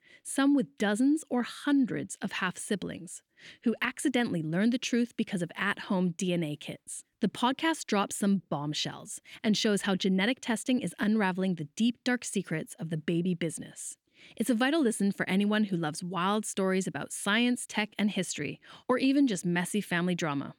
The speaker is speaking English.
some with dozens or hundreds of half siblings. Who accidentally learned the truth because of at home DNA kits? The podcast drops some bombshells and shows how genetic testing is unraveling the deep, dark secrets of the baby business. It's a vital listen for anyone who loves wild stories about science, tech, and history, or even just messy family drama.